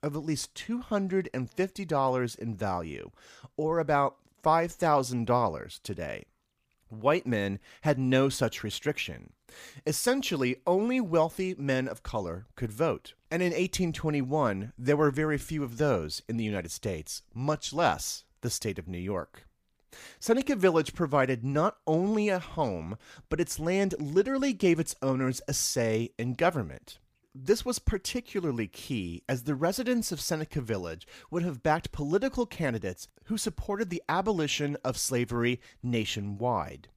of at least two hundred and fifty dollars in value, or about five thousand dollars today. White men had no such restriction. Essentially, only wealthy men of color could vote. And in 1821, there were very few of those in the United States, much less the state of New York. Seneca village provided not only a home but its land literally gave its owners a say in government this was particularly key as the residents of Seneca village would have backed political candidates who supported the abolition of slavery nationwide